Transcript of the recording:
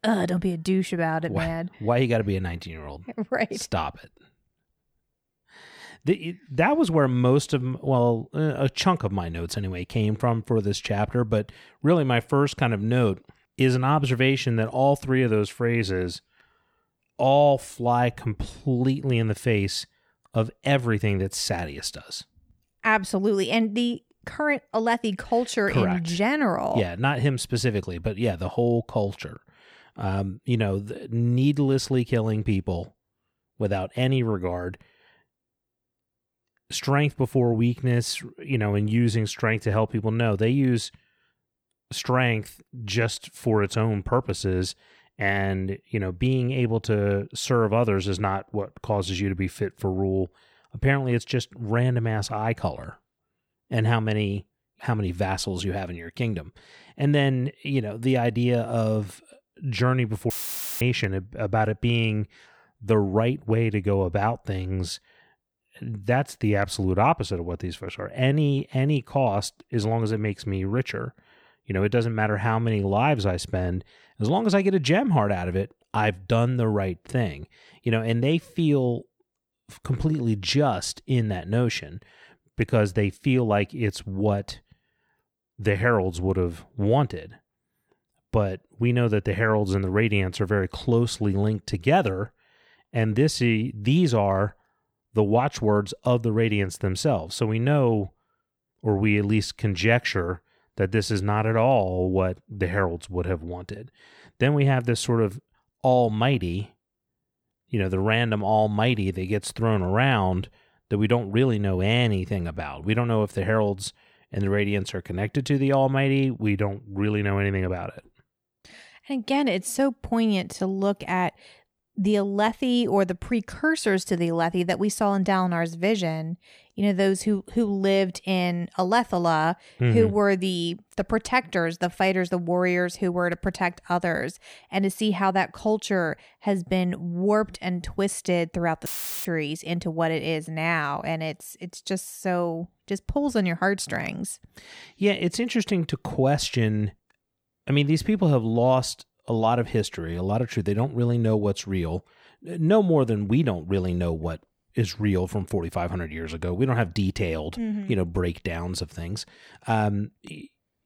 Ugh, don't be a douche about it, why, man. Why you got to be a 19 year old? right. Stop it. The, that was where most of, well, a chunk of my notes anyway came from for this chapter. But really, my first kind of note. Is an observation that all three of those phrases all fly completely in the face of everything that Sadius does. Absolutely. And the current Alethi culture Correct. in general. Yeah, not him specifically, but yeah, the whole culture. Um, you know, the needlessly killing people without any regard, strength before weakness, you know, and using strength to help people. No, they use strength just for its own purposes and you know being able to serve others is not what causes you to be fit for rule apparently it's just random ass eye color and how many how many vassals you have in your kingdom and then you know the idea of journey before destination about it being the right way to go about things that's the absolute opposite of what these fish are any any cost as long as it makes me richer you know it doesn't matter how many lives i spend as long as i get a gem heart out of it i've done the right thing you know and they feel completely just in that notion because they feel like it's what the heralds would have wanted but we know that the heralds and the radiants are very closely linked together and this e- these are the watchwords of the radiants themselves so we know or we at least conjecture that this is not at all what the heralds would have wanted then we have this sort of almighty you know the random almighty that gets thrown around that we don't really know anything about we don't know if the heralds and the radiants are connected to the almighty we don't really know anything about it. and again it's so poignant to look at. The Alethi, or the precursors to the Alethi that we saw in Dalinar's vision, you know, those who, who lived in alethala mm-hmm. who were the the protectors, the fighters, the warriors who were to protect others, and to see how that culture has been warped and twisted throughout the centuries into what it is now, and it's it's just so just pulls on your heartstrings. Yeah, it's interesting to question. I mean, these people have lost a lot of history a lot of truth they don't really know what's real no more than we don't really know what is real from 4500 years ago we don't have detailed mm-hmm. you know breakdowns of things um,